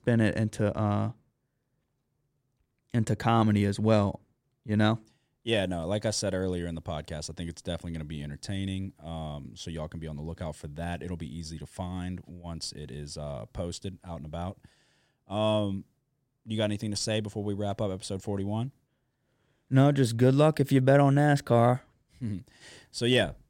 it into uh, into comedy as well, you know. Yeah, no, like I said earlier in the podcast, I think it's definitely going to be entertaining. Um, so, y'all can be on the lookout for that. It'll be easy to find once it is uh, posted out and about. Um, you got anything to say before we wrap up episode 41? No, just good luck if you bet on NASCAR. so, yeah,